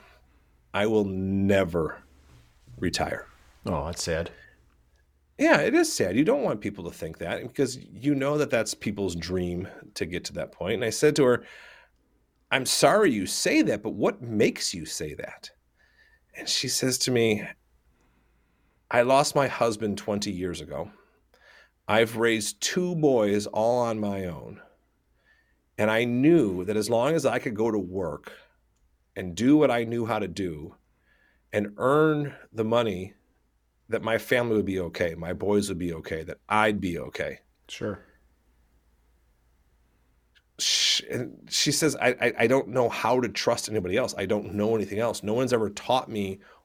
I will never. Retire. Oh, that's sad. Yeah, it is sad. You don't want people to think that because you know that that's people's dream to get to that point. And I said to her, I'm sorry you say that, but what makes you say that? And she says to me, I lost my husband 20 years ago. I've raised two boys all on my own. And I knew that as long as I could go to work and do what I knew how to do, and earn the money that my family would be okay my boys would be okay that i'd be okay sure she, and she says I, I, I don't know how to trust anybody else i don't know anything else no one's ever taught me